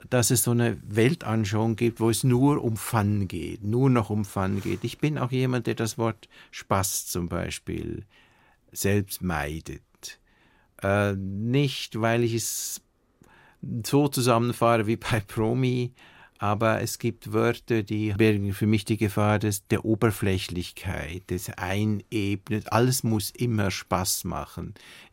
dass es so eine Weltanschauung gibt, wo es nur um Fun geht, nur noch um Fun geht. Ich bin auch jemand, der das Wort Spaß zum Beispiel selbst meidet. Äh, nicht, weil ich es. So zusammenfahre wie bei Promi, aber es gibt Wörter, die bergen für mich die Gefahr dass der Oberflächlichkeit, des Einebnen, Alles muss immer Spaß machen.